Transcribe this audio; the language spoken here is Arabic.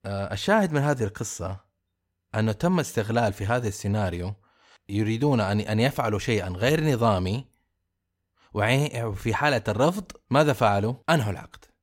الشاهد من هذه القصه انه تم استغلال في هذا السيناريو يريدون ان ان يفعلوا شيئا غير نظامي وفي حالة الرفض ماذا فعلوا؟ انهوا العقد.